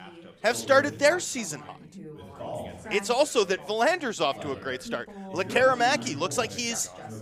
have started their season hot. It's also that Volander's off to a great start. LeKarimaki looks like he's